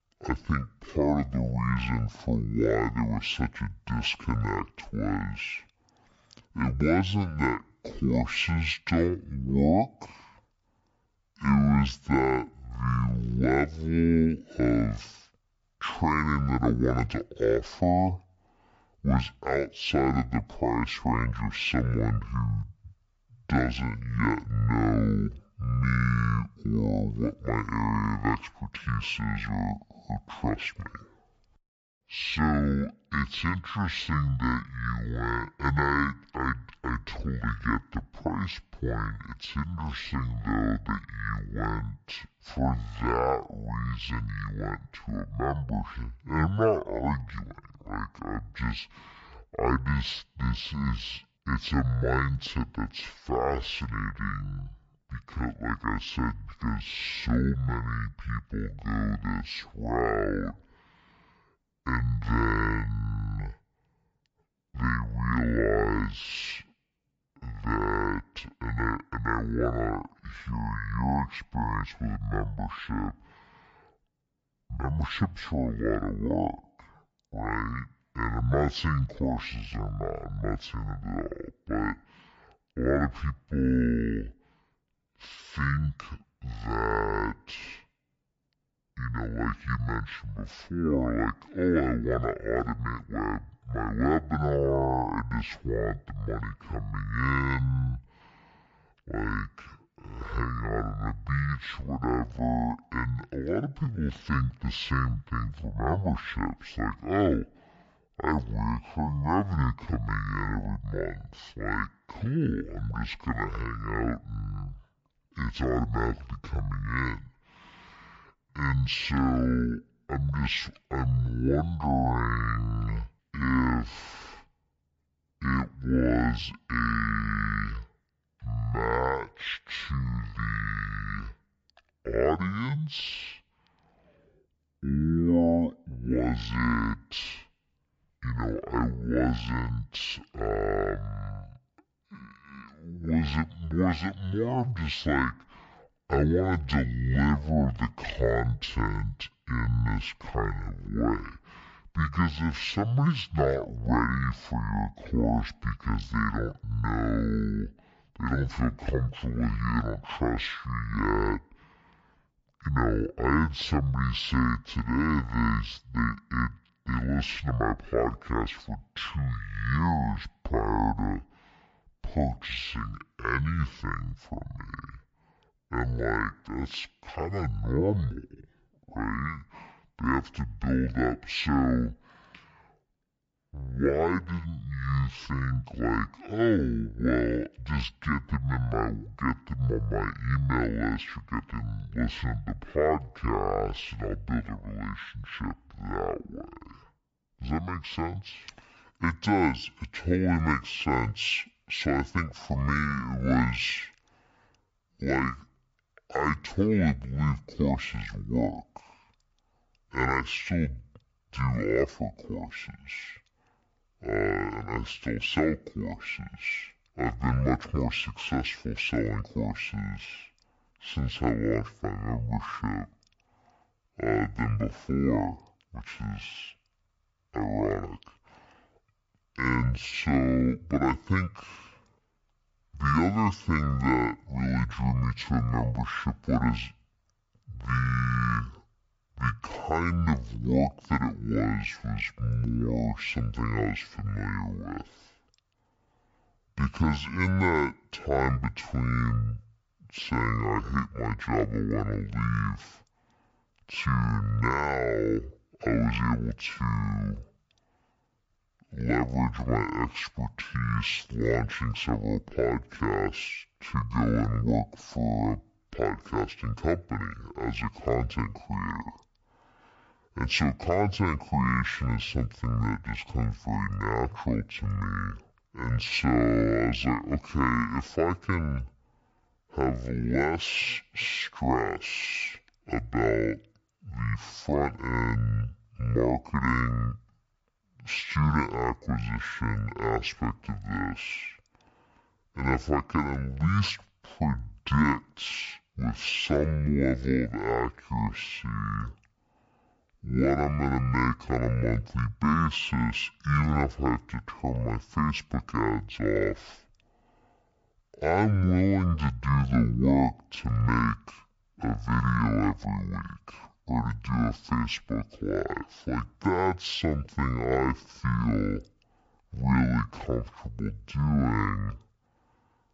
i think part of the reason for why there was such a disconnect was it wasn't that courses don't work it was that the level of training that i wanted to offer was outside of the price range of someone who doesn't yet know me or what my area of expertise is or, or trust me so it's interesting that you went and I, I I, totally get the price point it's interesting though that you went for that reason you went to a membership and i'm not arguing like right? i'm just i just this is it's a mindset that's fascinating because like i said because so many people go this route and then they realize that and i and i want to hear your experience with a membership memberships are a lot of work Right. And I'm not saying courses are not, I'm not saying it at all. But a lot of people think that, you know, like you mentioned before, like, oh, I want to automate web- my webinar. I just want the money coming in, like hang out on a beach or whatever. And a lot of people think the same thing for memberships like, oh, I have reoccurring revenue coming in every month. Like, cool. I'm just going to hang out and it's automatically coming in. And so I'm just, I'm wondering if it was a match to the audience. Or was it, you know, I wasn't um, was it was it more of just like, I want to deliver the content in this kind of way? Because if somebody's not ready for your course because they don't know, they don't feel comfortable with you, they don't trust you yet. You know, I had somebody say today they they it they listened to my podcast for two years prior to purchasing anything from me. And like that's kind of normal, right? They have to build up so why didn't you think, like, oh, well, just get them in my get them on my email list or get them listen to the podcast, and I'll build a relationship that way. Does that make sense? It does. It totally makes sense. So I think for me, it was like I totally believe courses work, and I still do offer courses uh, and I still sell courses. I've been much more successful selling courses since I launched my membership uh, than before, which is ironic. And so, but I think the other thing that really drew me to a membership, what is the the kind of work that it was was more something I was familiar with. Because in that time between saying, I hate my job, I want to leave, to now, I was able to leverage my expertise launching several podcasts to go and work for a podcasting company as a content creator. And so content creation is something that just comes very natural to me. And so I was like, okay, if I can have less stress about the front end marketing, student acquisition aspect of this and if i can at least predict with some level of accuracy what i'm going to make on a monthly basis even if i have to turn my facebook ads off i'm willing to do the work to make a video every week or to do a facebook live like that's something i feel really comfortable doing